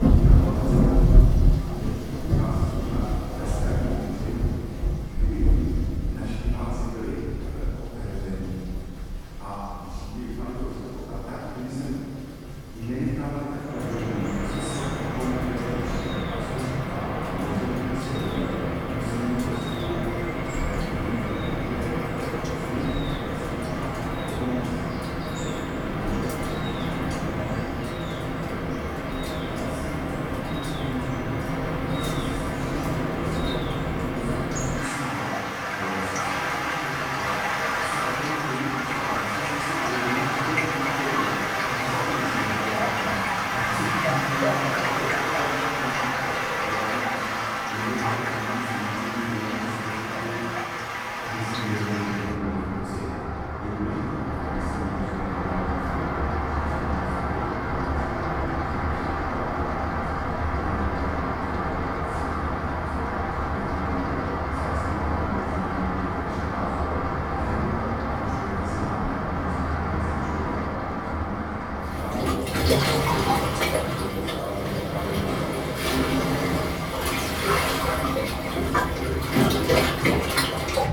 i na hlavní cenu že ty diváci jsou jiný. A já si tak někdy přeju, kdyby ty naši diváci byli takhle otevření a přijímali to od začátku a taky, kdyby se nenechávali tak ovlivnit, co se o kom kde píše a co říká a věřili víc sobě tomu svým pocitu v kině, protože co mě jako osobně třeba potom mrzí, že někdo píše na internetu já jsem byla na tom filmu a my jsme se strašně bavili. Celý kino se hrozně smálo, ale já jsem si pak tady přečetla, co se o tom filmu píše a vlastně jsem si uvědomovala, že to není yeah, tak dobrý. Yeah, yeah. Takže si taky myslím, mm. že to je špatný. Mm. Tak si říkám, mm. no jo, ale tak ten film pak děláme, když je nedokážu ani tím samotným filmem přesvědčit, aby aby si věřili, že ten jejich pocit je důležitý. A to nemyslím pozor na to jenom u filmu. Tlačí na nás tolik informací, mm. že my bychom čím dál tím víc měli věřit tomu, co opravdu cítíme a co, čemu věříme, nebo se aspoň o tom bavit s někým, jehož názor a jeho, toho člověka známe a můžeme si to porovnat s tím člověkem. A když řekneme, no říká hloupost, protože tam o tom říkal taky hloupost, a já vím, že říká hlouposti, protože na nás útočí tolik věcí a my neznáme většinou, mm. většinou je to anonymně.